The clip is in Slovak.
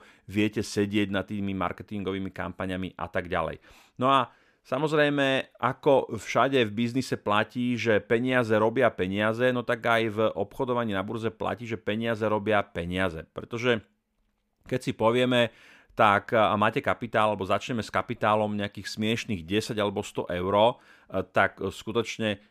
viete sedieť nad tými marketingovými kampaniami a tak ďalej. No a samozrejme, ako všade v biznise platí, že peniaze robia peniaze, no tak aj v obchodovaní na burze platí, že peniaze robia peniaze. Pretože keď si povieme, tak a máte kapitál, alebo začneme s kapitálom nejakých smiešných 10 alebo 100 eur, tak skutočne